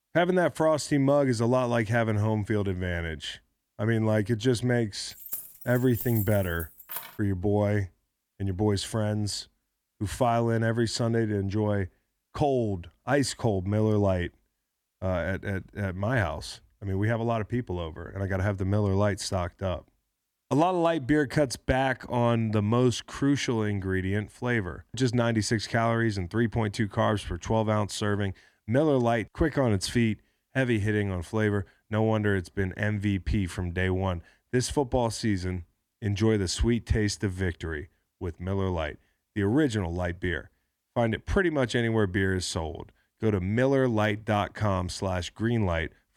Having that frosty mug is a lot like having home field advantage. I mean, like it just makes everything better for your boy and your boy's friends who file in every Sunday to enjoy cold, ice cold Miller Lite uh, at, at, at my house. I mean, we have a lot of people over and I got to have the Miller Lite stocked up. A lot of light beer cuts back on the most crucial ingredient, flavor. Just 96 calories and 3.2 carbs per 12 ounce serving. Miller Lite, quick on its feet, heavy hitting on flavor. No wonder it's been MVP from day one this football season. Enjoy the sweet taste of victory with Miller Lite, the original light beer. Find it pretty much anywhere beer is sold. Go to millerlite.com/slash/greenlight